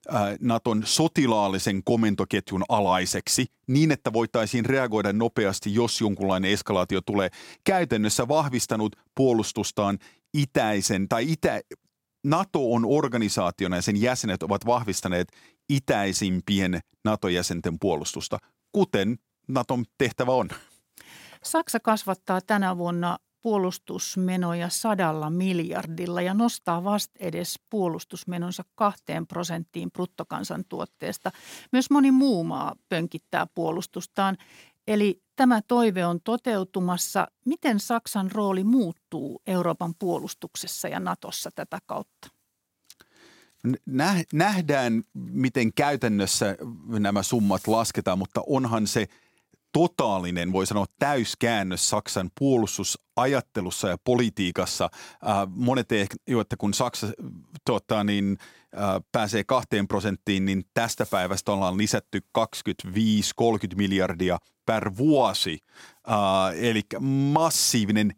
NATOn sotilaallisen komentoketjun alaiseksi, niin että voitaisiin reagoida nopeasti, jos jonkunlainen eskalaatio tulee käytännössä vahvistanut puolustustaan itäisen, tai Itä, NATO on organisaationa ja sen jäsenet ovat vahvistaneet itäisimpien NATO-jäsenten puolustusta, kuten NATOn tehtävä on. Saksa kasvattaa tänä vuonna puolustusmenoja sadalla miljardilla ja nostaa vast edes puolustusmenonsa kahteen prosenttiin bruttokansantuotteesta. Myös moni muu maa pönkittää puolustustaan. Eli Tämä toive on toteutumassa. Miten Saksan rooli muuttuu Euroopan puolustuksessa ja Natossa tätä kautta? Nähdään, miten käytännössä nämä summat lasketaan, mutta onhan se totaalinen, voi sanoa, täyskäännös Saksan puolustusajattelussa ja politiikassa. Monet ehkä, että kun Saksa. Tota, niin pääsee 2 prosenttiin, niin tästä päivästä ollaan lisätty 25-30 miljardia per vuosi. Ää, eli massiivinen